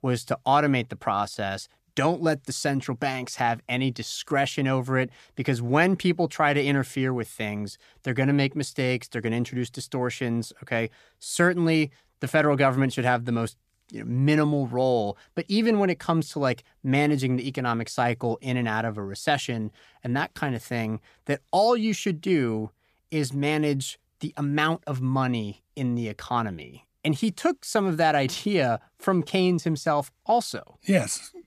was to automate the process don't let the central banks have any discretion over it because when people try to interfere with things they're going to make mistakes they're going to introduce distortions okay certainly the federal government should have the most you know, minimal role but even when it comes to like managing the economic cycle in and out of a recession and that kind of thing that all you should do is manage the amount of money in the economy and he took some of that idea from keynes himself also yes